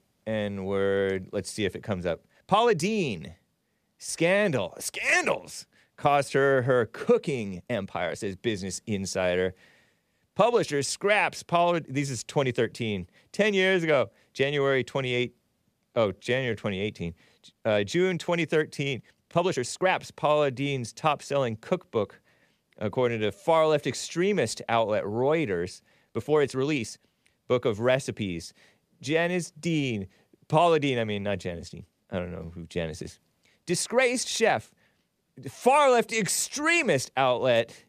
n word. Let's see if it comes up. Paula Dean scandal, scandals cost her her cooking empire, says Business Insider. Publisher scraps Paula. This is 2013, 10 years ago, January 28, oh, January 2018, uh, June 2013. Publisher scraps Paula Dean's top selling cookbook, according to far left extremist outlet Reuters. Before its release, book of recipes. Janice Dean, Paula Dean, I mean, not Janice Dean. I don't know who Janice is. Disgraced chef, far left extremist outlet,